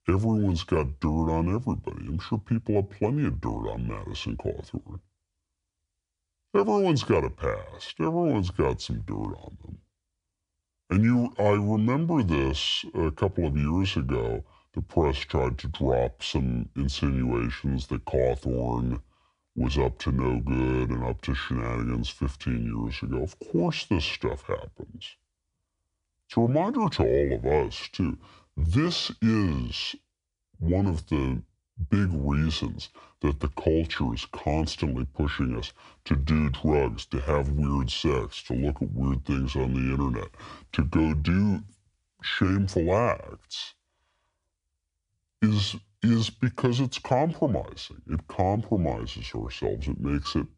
everyone's got dirt on everybody. I'm sure people have plenty of dirt on Madison Cawthorn. Everyone's got a past, everyone's got some dirt on them. And you, I remember this a couple of years ago. The press tried to drop some insinuations that Cawthorn. Was up to no good and up to shenanigans 15 years ago. Of course, this stuff happens. It's a reminder to all of us too. This is one of the big reasons that the culture is constantly pushing us to do drugs, to have weird sex, to look at weird things on the internet, to go do shameful acts. Is is because it's compromising. It compromises ourselves. It makes it